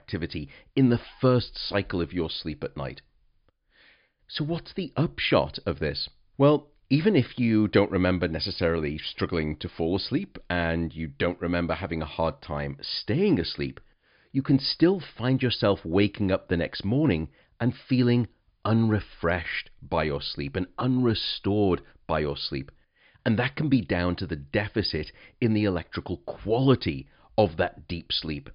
in the first cycle of your sleep at night. So, what's the upshot of this? Well, even if you don't remember necessarily struggling to fall asleep and you don't remember having a hard time staying asleep, you can still find yourself waking up the next morning and feeling unrefreshed by your sleep and unrestored by your sleep. And that can be down to the deficit in the electrical quality of that deep sleep